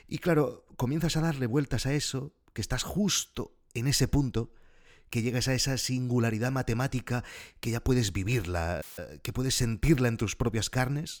Y claro, comienzas a darle vueltas a eso, que estás justo en ese punto que llegas a esa singularidad matemática que ya puedes vivirla, que puedes sentirla en tus propias carnes.